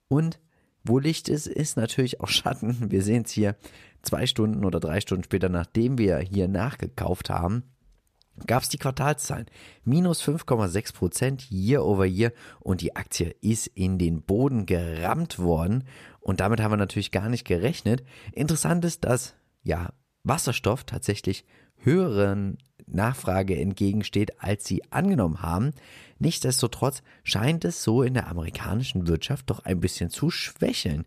und wo Licht ist, ist natürlich auch Schatten. Wir sehen es hier zwei Stunden oder drei Stunden später, nachdem wir hier nachgekauft haben, gab es die Quartalszahlen. Minus 5,6 Prozent, Year over Year. Und die Aktie ist in den Boden gerammt worden. Und damit haben wir natürlich gar nicht gerechnet. Interessant ist, dass, ja, Wasserstoff tatsächlich höheren Nachfrage entgegensteht, als sie angenommen haben. Nichtsdestotrotz scheint es so in der amerikanischen Wirtschaft doch ein bisschen zu schwächeln.